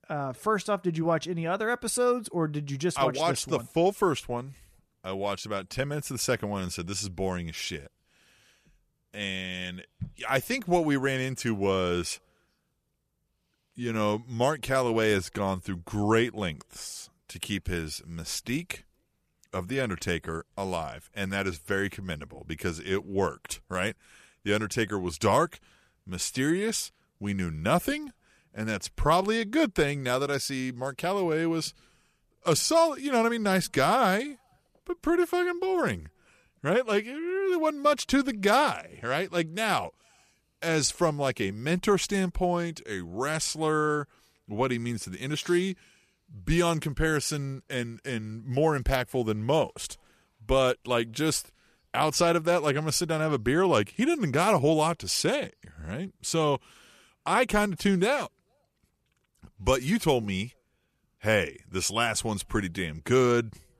Uh, first off, did you watch any other episodes, or did you just watch one? I watched this the one? full first one. I watched about 10 minutes of the second one and said, this is boring as shit. And I think what we ran into was, you know, Mark Calloway has gone through great lengths to keep his mystique of The Undertaker alive, and that is very commendable, because it worked, right? The Undertaker was dark, mysterious. We knew nothing. And that's probably a good thing now that I see Mark Calloway was a solid, you know what I mean, nice guy, but pretty fucking boring, right? Like, it really wasn't much to the guy, right? Like, now, as from, like, a mentor standpoint, a wrestler, what he means to the industry, beyond comparison and, and more impactful than most. But, like, just outside of that, like, I'm going to sit down and have a beer. Like, he did not got a whole lot to say, right? So, I kind of tuned out. But you told me, hey, this last one's pretty damn good.